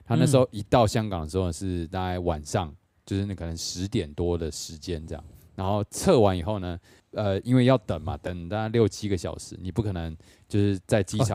他那时候一到香港的时候是大概晚上，嗯、就是那可能十点多的时间这样。然后测完以后呢，呃，因为要等嘛，等大概六七个小时，你不可能就是在机